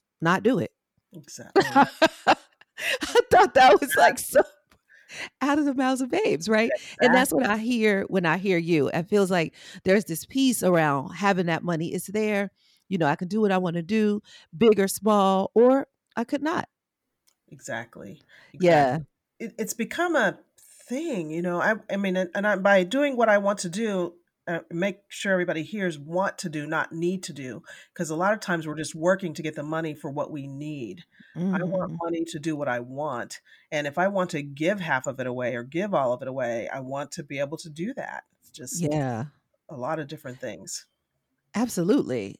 not do it. Exactly. I thought that was like so out of the mouths of babes right exactly. and that's what i hear when i hear you it feels like there's this peace around having that money is there you know i can do what i want to do big or small or i could not exactly, exactly. yeah it, it's become a thing you know i, I mean and, and I, by doing what i want to do make sure everybody hears want to do not need to do cuz a lot of times we're just working to get the money for what we need mm. i want money to do what i want and if i want to give half of it away or give all of it away i want to be able to do that it's just yeah a lot of different things absolutely